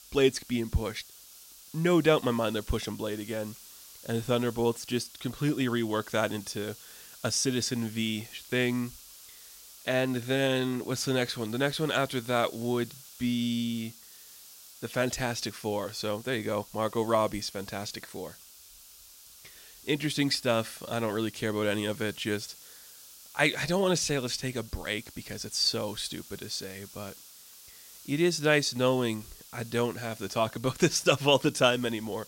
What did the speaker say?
Blade's being pushed, no doubt in my mind they're pushing Blade again, and the Thunderbolts just completely rework that into a Citizen V thing. And then what's the next one? The next one after that would be the Fantastic Four. So there you go, Marco Robbie's Fantastic Four. Interesting stuff. I don't really care about any of it. Just I, I don't want to say let's take a break because it's so stupid to say, but it is nice knowing I don't have to talk about this stuff all the time anymore.